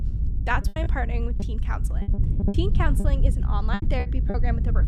That's why I'm partnering with Teen Counseling. Teen Counseling is an online therapy program with over